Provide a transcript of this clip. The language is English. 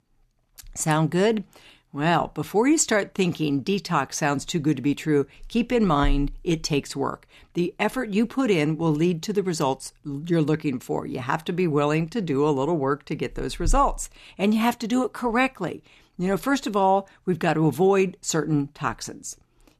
Sound good? Well, before you start thinking detox sounds too good to be true, keep in mind it takes work. The effort you put in will lead to the results you're looking for. You have to be willing to do a little work to get those results. And you have to do it correctly. You know, first of all, we've got to avoid certain toxins.